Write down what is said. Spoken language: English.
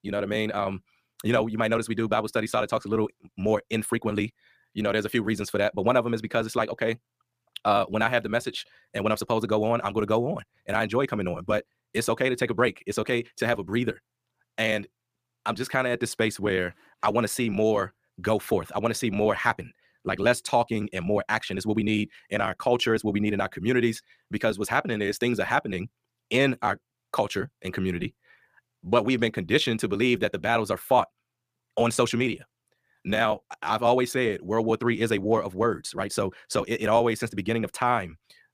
you know what I mean? Um. You know, you might notice we do Bible study, solid talks a little more infrequently. You know, there's a few reasons for that, but one of them is because it's like, okay, uh, when I have the message and when I'm supposed to go on, I'm going to go on and I enjoy coming on, but it's okay to take a break, it's okay to have a breather. And I'm just kind of at this space where I want to see more go forth, I want to see more happen. Like less talking and more action is what we need in our culture. is what we need in our communities, because what's happening is things are happening in our culture and community, but we've been conditioned to believe that the battles are fought on social media. Now, I've always said World War Three is a war of words, right? So, so it, it always since the beginning of time.